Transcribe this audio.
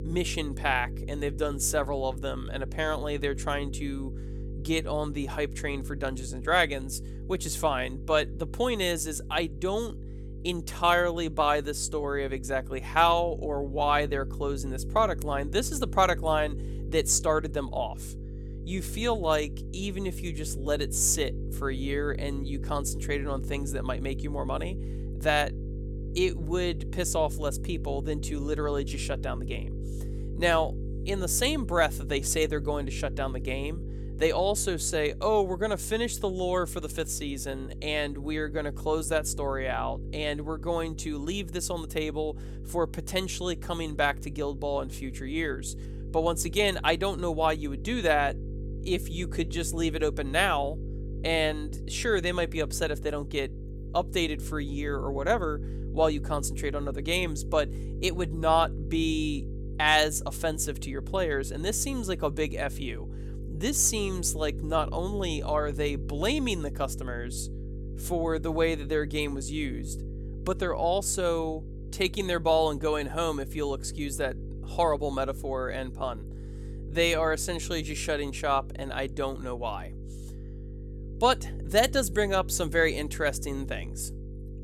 mission pack and they've done several of them. And apparently they're trying to get on the hype train for Dungeons and Dragons, which is fine. But the point is, is I don't entirely by the story of exactly how or why they're closing this product line this is the product line that started them off you feel like even if you just let it sit for a year and you concentrated on things that might make you more money that it would piss off less people than to literally just shut down the game now in the same breath that they say they're going to shut down the game they also say, oh, we're going to finish the lore for the fifth season and we're going to close that story out and we're going to leave this on the table for potentially coming back to Guild Ball in future years. But once again, I don't know why you would do that if you could just leave it open now. And sure, they might be upset if they don't get updated for a year or whatever while you concentrate on other games, but it would not be as offensive to your players. And this seems like a big FU. This seems like not only are they blaming the customers for the way that their game was used, but they're also taking their ball and going home, if you'll excuse that horrible metaphor and pun. They are essentially just shutting shop, and I don't know why. But that does bring up some very interesting things.